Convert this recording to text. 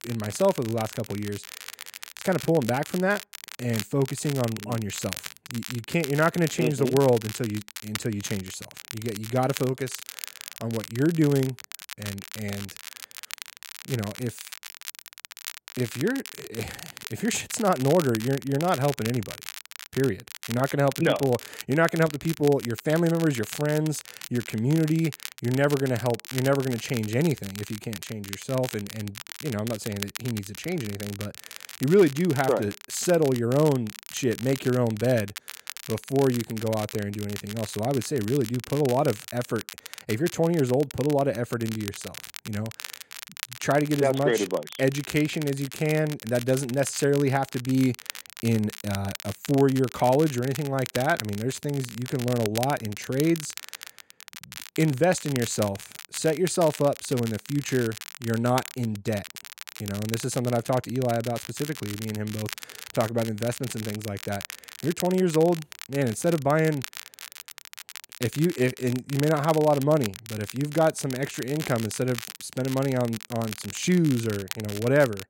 in myself over the last couple of years, is kind of pulling back from that and focusing on, on yourself. You, you can't, you're not going to change mm-hmm. the world until you, until you change yourself. You get, you got to focus on what you're doing. And, and you know, if, if you're, if your shit's not in order, you're, you're not helping anybody period. You're not going to help the no. people. You're not going to help the people, your family members, your friends, your community, you're never going to help. You're never going to change anything if you can't change yourself and, and, you know i'm not saying that he needs to change anything but you really do have right. to settle your own shit make your own bed before you can go out there and do anything else so i would say really do put a lot of effort if you're 20 years old put a lot of effort into yourself you know try to get That's as much education as you can that doesn't necessarily have to be in uh, a four year college or anything like that i mean there's things you can learn a lot in trades invest in yourself set yourself up so in the future you're not in debt. You know, and this is something I've talked to Eli about specifically. Me and him both talk about investments and things like that. If you're 20 years old, man, instead of buying if you if and you may not have a lot of money, but if you've got some extra income instead of spending money on on some shoes or, you know, whatever,